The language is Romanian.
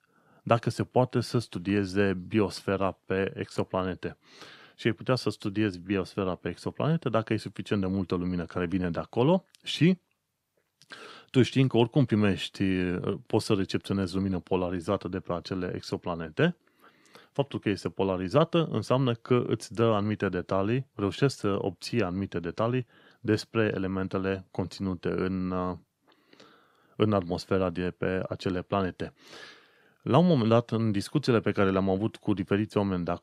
dacă se poate să studieze biosfera pe exoplanete. Și ai putea să studiezi biosfera pe exoplanete dacă e suficient de multă lumină care vine de acolo și tu știi că oricum primești, poți să recepționezi lumină polarizată de pe acele exoplanete. Faptul că este polarizată înseamnă că îți dă anumite detalii, reușesc să obții anumite detalii despre elementele conținute în... În atmosfera de pe acele planete. La un moment dat, în discuțiile pe care le-am avut cu diferiți oameni de